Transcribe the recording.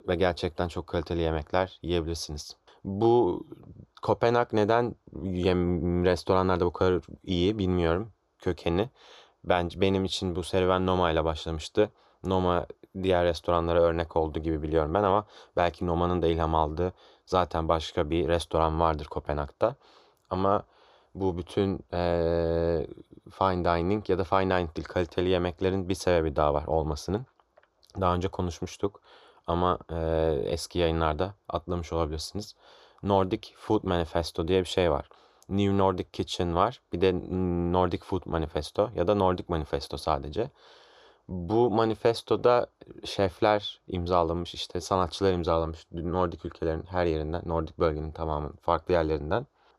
ve gerçekten çok kaliteli yemekler yiyebilirsiniz. Bu Kopenhag neden yani restoranlarda bu kadar iyi bilmiyorum kökeni. Bence benim için bu serüven Noma ile başlamıştı. Noma diğer restoranlara örnek oldu gibi biliyorum ben ama belki Noma'nın da ilham aldığı zaten başka bir restoran vardır Kopenhag'da. Ama bu bütün ee, fine dining ya da fine dining değil, kaliteli yemeklerin bir sebebi daha var olmasının. Daha önce konuşmuştuk ama e, eski yayınlarda atlamış olabilirsiniz. Nordic Food Manifesto diye bir şey var. New Nordic Kitchen var. Bir de Nordic Food Manifesto ya da Nordic Manifesto sadece bu manifestoda şefler imzalamış, işte sanatçılar imzalamış Nordik ülkelerin her yerinden, Nordik bölgenin tamamı farklı yerlerinden.